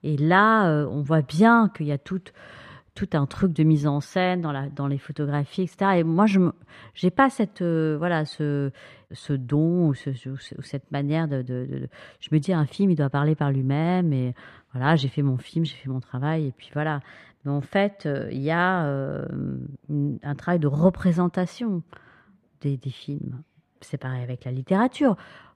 Et là, euh, on voit bien qu'il y a toute tout un truc de mise en scène dans, la, dans les photographies, etc. Et moi, je n'ai pas cette voilà ce, ce don ou, ce, ou cette manière de, de, de, de... Je me dis, un film, il doit parler par lui-même. Et voilà, j'ai fait mon film, j'ai fait mon travail. Et puis voilà. Mais en fait, il y a euh, un travail de représentation des, des films. C'est pareil avec la littérature.